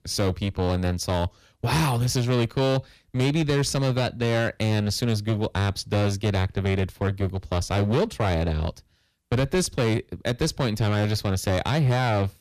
so people and then saw wow this is really cool maybe there's some of that there and as soon as google apps does get activated for google plus i will try it out but at this place at this point in time i just want to say i have